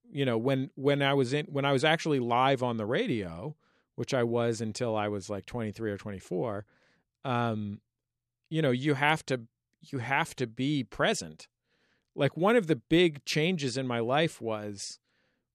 you know when when I was in when I was actually live on the radio which I was until I was like 23 or 24 um you know you have to you have to be present like one of the big changes in my life was